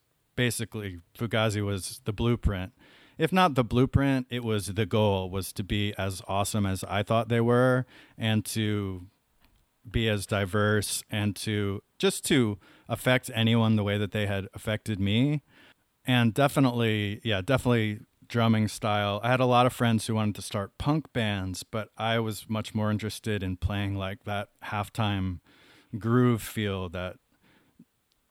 basically Fugazi was the blueprint. If not the blueprint, it was the goal was to be as awesome as I thought they were and to be as diverse and to just to affect anyone the way that they had affected me and definitely yeah definitely drumming style. I had a lot of friends who wanted to start punk bands, but I was much more interested in playing like that halftime groove feel that